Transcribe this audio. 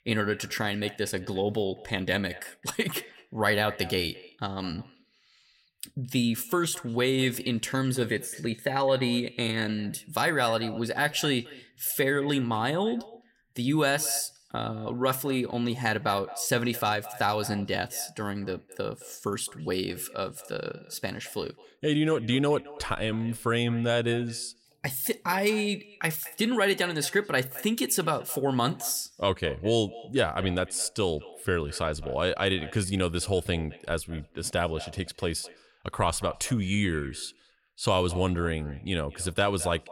in order to try and make this a global pandemic like right out the gate um, the first wave in terms of its lethality and virality was actually fairly mild the us uh, roughly, only had about seventy five thousand deaths during the, the first wave of the Spanish flu. Hey, do you know? Do you know what time frame that is? I th- I I didn't write it down in the script, but I think it's about four months. Okay. Well, yeah. I mean, that's still fairly sizable. I, I didn't because you know this whole thing, as we established, it takes place across about two years. So I was wondering, you know, because if that was like